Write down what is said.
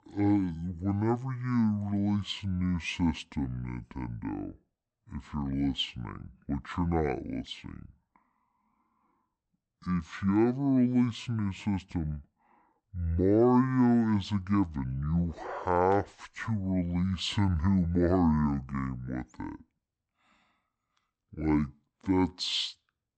uh, whenever you release a new system, Nintendo, if you're listening, which you're not listening, if you ever release a new system, Mario is a given. You have to release a new Mario game with it. Like that's,